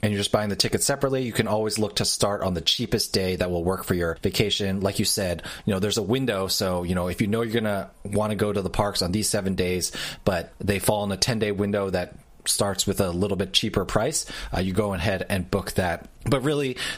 and you're just buying the ticket separately, you can always look to start on the cheapest day that will work for your vacation. Like you said, you know, there's a window, so you know, if you know you're going to want to go to the parks on these 7 days, but they fall in a 10-day window that starts with a little bit cheaper price, uh, you go ahead and book that. But really,